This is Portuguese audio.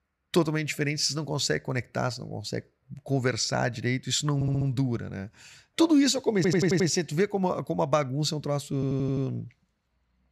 totalmente diferente. Você não consegue conectar, você não consegue conversar direito, isso não dura. Né? Tudo isso eu comecei, tu vê como, como a bagunça é um